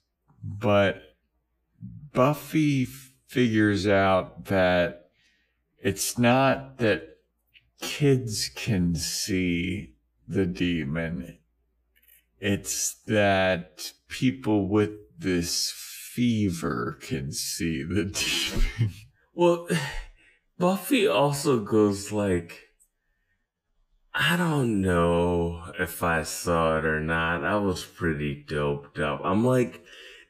but Buffy figures out that it's not that kids can see the demon. It's that people with this fever can see the demon. Well, Buffy also goes like, "I don't know if I saw it or not. I was pretty doped up. I'm like,